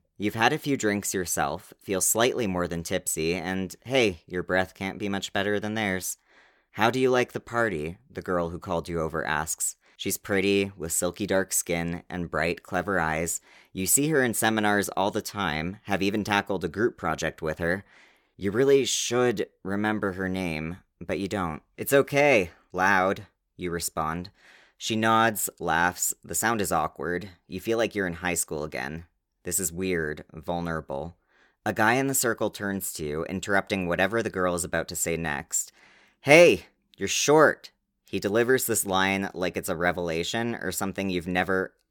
You've had a few drinks yourself, feel slightly more than tipsy, and hey, your breath can't be much better than theirs. How do you like the party? The girl who called you over asks. She's pretty, with silky dark skin and bright, clever eyes. You see her in seminars all the time, have even tackled a group project with her. You really should remember her name. But you don't. It's okay, loud, you respond. She nods, laughs. The sound is awkward. You feel like you're in high school again. This is weird, vulnerable. A guy in the circle turns to you, interrupting whatever the girl is about to say next. Hey, you're short. He delivers this line like it's a revelation or something you've never,